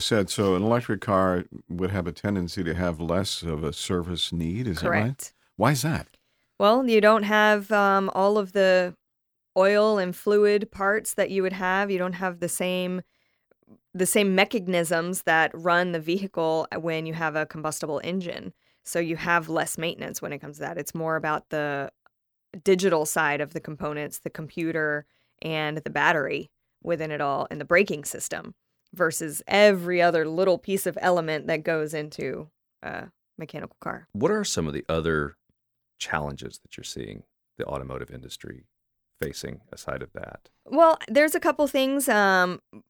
said so an electric car would have a tendency to have less of a service need is Correct. that right why is that well you don't have um, all of the oil and fluid parts that you would have you don't have the same the same mechanisms that run the vehicle when you have a combustible engine so you have less maintenance when it comes to that it's more about the digital side of the components the computer and the battery within it all, and the braking system versus every other little piece of element that goes into a mechanical car. What are some of the other challenges that you're seeing the automotive industry facing aside of that? Well, there's a couple things um,